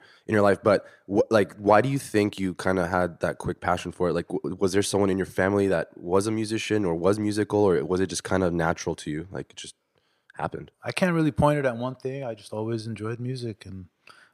in your life. But like, why do you think you kind of had that quick passion for it? Like, was there someone in your family that was a musician or was musical or was it just kind of natural to you? Like, it just happened? I can't really point it at one thing. I just always enjoyed music and